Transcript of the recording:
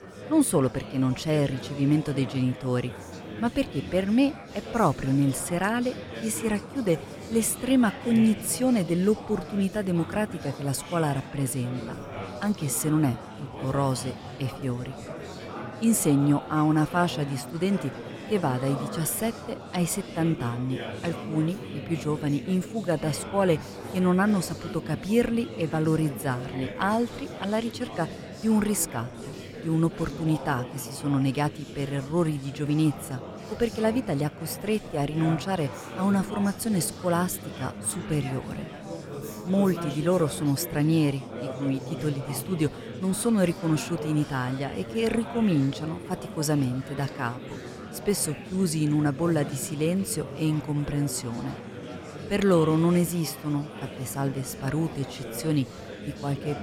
Non solo perché non c'è il ricevimento dei genitori, ma perché per me è proprio nel serale che si racchiude l'estrema cognizione dell'opportunità democratica che la scuola rappresenta, anche se non è tutto rose e fiori. Insegno a una fascia di studenti che va dai 17 ai 70 anni. Alcuni, i più giovani, in fuga da scuole che non hanno saputo capirli e valorizzarli, altri alla ricerca di un riscatto, di un'opportunità che si sono negati per errori di giovinezza, o perché la vita li ha costretti a rinunciare a una formazione scolastica superiore. Molti di loro sono stranieri, i cui titoli di studio non sono riconosciuti in Italia e che ricominciano faticosamente da capo, spesso chiusi in una bolla di silenzio e incomprensione. Per loro non esistono, fatte salve sparute eccezioni di qualche